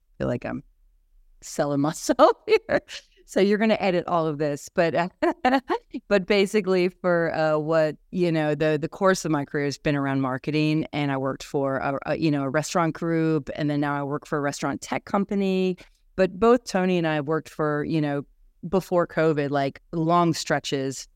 I feel like I'm selling myself here. So you're going to edit all of this, but, but basically for uh, what, you know, the, the course of my career has been around marketing and I worked for a, a, you know, a restaurant group. And then now I work for a restaurant tech company, but both Tony and I worked for, you know, before COVID, like long stretches